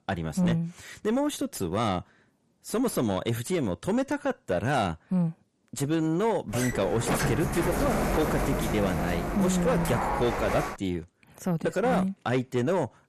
ありますね、うん、でもう一つはそもそも FGM を止めたかったら、うん、自分の文化を押し付けるっていうことは効果的ではないもしくは逆効果だっていう,、うんそうですね、だから相手の